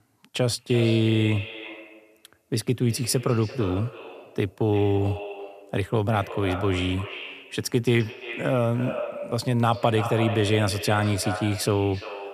časti vyskytujících se produktů typu rychloobrátkových zboží. Všechny ty e, vlastně nápady, které běží na sociálních sítích, jsou